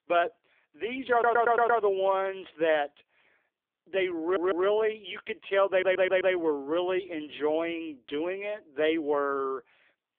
But these are the ones that they really, you could tell they were really enjoying doing it. They were